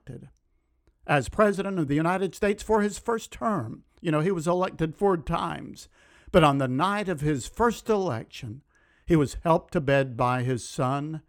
as President of the United States for his first term. You know, he was elected four times. But on the night of his first election, he was helped to bed by his son,